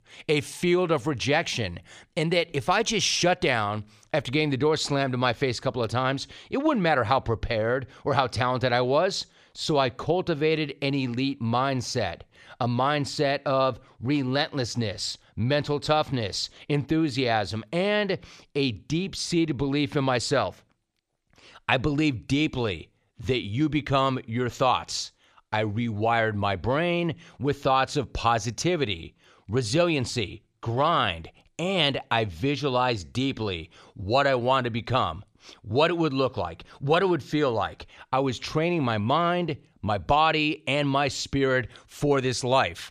a field of rejection, and that if I just shut down after getting the door slammed in my face a couple of times, it wouldn't matter how prepared or how talented I was. So I cultivated an elite mindset, a mindset of relentlessness, mental toughness, enthusiasm, and a deep seated belief in myself. I believe deeply that you become your thoughts. I rewired my brain with thoughts of positivity, resiliency, grind, and I visualized deeply what I wanted to become, what it would look like, what it would feel like. I was training my mind, my body, and my spirit for this life,